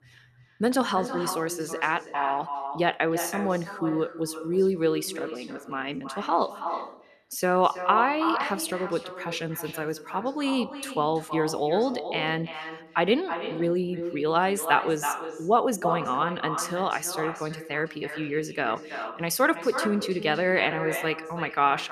Mental health resources at all, yet I was someone who was really, really struggling with my mental health. So I have struggled with depression since I was probably 12 years old. And I didn't really realize that was what was going on until I started going to therapy a few years ago. And I sort of put two and two together and I was like, oh my gosh,